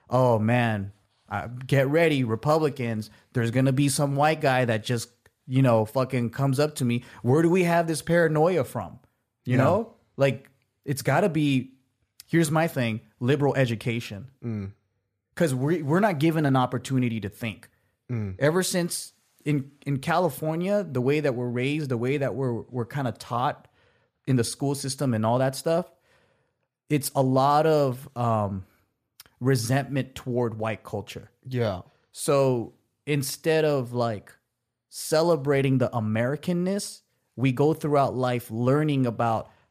oh man uh, get ready, Republicans. There's gonna be some white guy that just you know fucking comes up to me. Where do we have this paranoia from? You yeah. know, like it's gotta be. Here's my thing: liberal education, because mm. we we're, we're not given an opportunity to think. Mm. Ever since in in California, the way that we're raised, the way that we're we're kind of taught in the school system and all that stuff, it's a lot of. um Resentment toward white culture. Yeah. So instead of like celebrating the Americanness, we go throughout life learning about